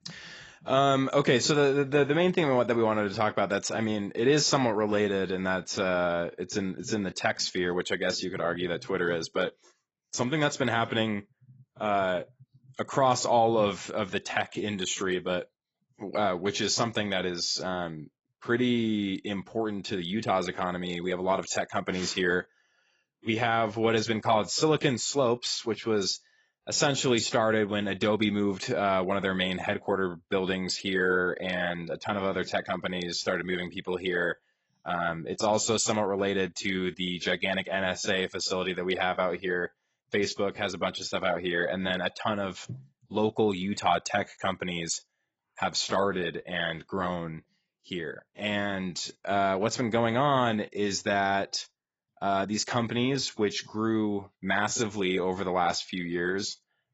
um okay so the, the the main thing that we wanted to talk about that's i mean it is somewhat related and that's uh it's in it's in the tech sphere which i guess you could argue that twitter is but something that's been happening uh across all of of the tech industry but uh which is something that is um Pretty important to the Utah's economy. We have a lot of tech companies here. We have what has been called Silicon Slopes, which was essentially started when Adobe moved uh, one of their main headquarter buildings here, and a ton of other tech companies started moving people here. Um, it's also somewhat related to the gigantic NSA facility that we have out here. Facebook has a bunch of stuff out here. And then a ton of local Utah tech companies have started and grown. Here. And uh, what's been going on is that uh, these companies, which grew massively over the last few years,